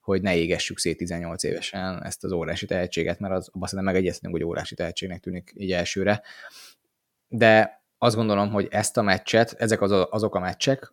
hogy ne égessük szét 18 évesen ezt az órási tehetséget, mert az abban szerintem megegyeztünk, hogy órási tehetségnek tűnik így elsőre. De azt gondolom, hogy ezt a meccset, ezek az, azok a meccsek,